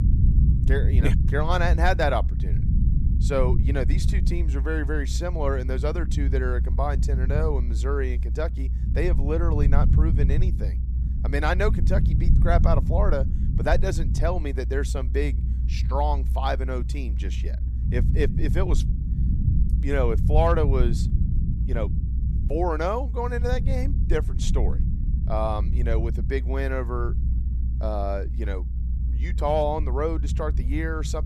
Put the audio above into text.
Car- you know yeah. carolina hadn't had that opportunity so you know these two teams are very very similar and those other two that are a combined 10 and 0 in missouri and kentucky they have literally not proven anything i mean i know kentucky beat the crap out of florida but that doesn't tell me that there's some big strong 5 and 0 team just yet if if, if it was you know, if Florida was, you know, 4 0 going into that game, different story. Um, you know, with a big win over, uh, you know, Utah on the road to start the year or